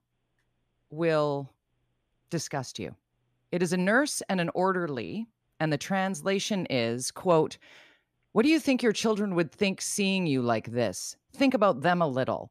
will disgust you. It is a nurse and an orderly, and the translation is quote, What do you think your children would think seeing you like this? Think about them a little.